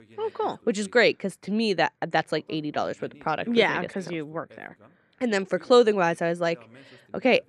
Oh, cool! Which is great because to me that that's like eighty dollars worth of product. Yeah, because you work there. And then for clothing wise, I was like, okay,